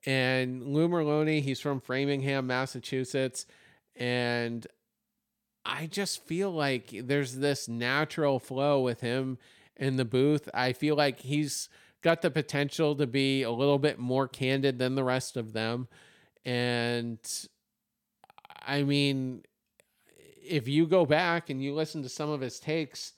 And Lou Melone, he's from Framingham, Massachusetts and I just feel like there's this natural flow with him in the booth I feel like he's got the potential to be a little bit more candid than the rest of them and I mean if you go back and you listen to some of his takes